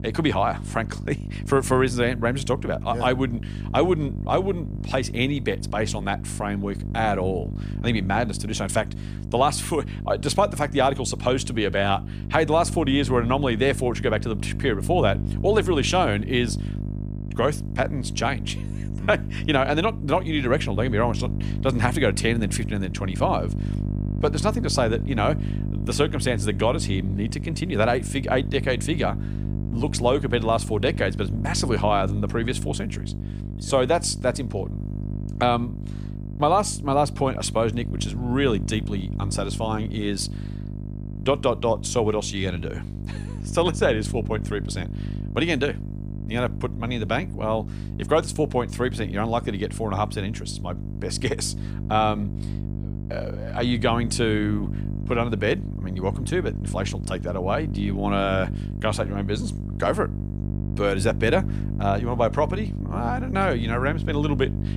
It could be higher, frankly, for for reasons that Ram just talked about. Yeah. I, I wouldn't, I wouldn't, I wouldn't place any bets based on that framework at all. I think it'd be madness to do so. In fact, the last four, despite the fact the article's supposed to be about, hey, the last 40 years were an anomaly, therefore it should go back to the period before that. All they've really shown is growth patterns change. Mm. You know, and they're not they're not uni directional. Don't get me wrong; it doesn't have to go to ten and then fifteen and then twenty five. But there's nothing to say that you know the circumstances that got us here need to continue. That eight figure, eight decade figure looks low compared to the last four decades, but it's massively higher than the previous four centuries. Yeah. So that's that's important. Um, my last my last point, I suppose, Nick, which is really deeply unsatisfying, is dot dot dot. So what else are you going to do? so let's say it is four point three percent. What are you going to do? You're going to put money in the bank? Well, if growth is 4.3%, you're unlikely to get 4.5% interest, is my best guess. Um, uh, are you going to put it under the bed? I mean, you're welcome to, but inflation will take that away. Do you want to go start your own business? Go for it. But is that better? Uh, you want to buy a property? Well, I don't know. You know, Ram's been a little bit,